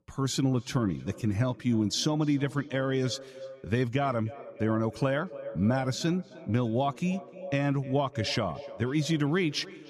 personal attorney that can help you in so many different areas, they've got them. They're in Eau Claire, Madison, Milwaukee, and Waukesha. They're easy to reach.